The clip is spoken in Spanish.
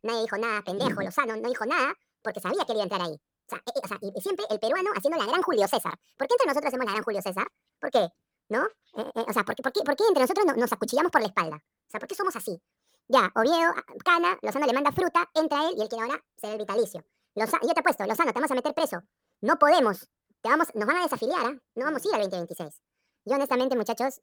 nadie dijo nada, pendejo, Lozano, no, no dijo nada porque sabía que él iba a entrar ahí. O sea, eh, eh, o sea y, y siempre el peruano haciendo la Gran Julio César. ¿Por qué entre nosotros hacemos la Gran Julio César? ¿Por qué? ¿No? Eh, eh, o sea, ¿por qué, por qué, por qué entre nosotros no, nos acuchillamos por la espalda? O sea, ¿por qué somos así? Ya, Oviedo, a, Cana, Lozano le manda fruta, entra él y él quiere ahora ser el vitalicio. Loza- yo te apuesto, Lozano, te vamos a meter preso. No podemos. Te vamos, nos van a desafiliar, ¿eh? No vamos a ir al 2026. Yo, honestamente, muchachos,